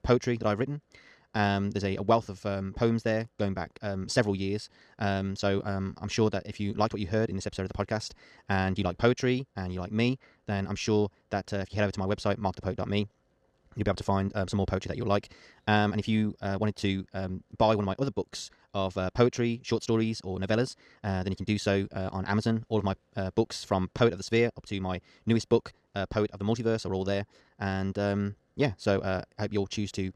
poetry that I've written. Um, there's a, a wealth of um, poems there going back um, several years. Um, so um, I'm sure that if you liked what you heard in this episode of the podcast and you like poetry and you like me, then I'm sure. That uh, if you head over to my website, markthepoet.me, you'll be able to find um, some more poetry that you'll like. Um, and if you uh, wanted to um, buy one of my other books of uh, poetry, short stories, or novellas, uh, then you can do so uh, on Amazon. All of my uh, books, from Poet of the Sphere up to my newest book, uh, Poet of the Multiverse, are all there. And um, yeah, so uh, I hope you'll choose to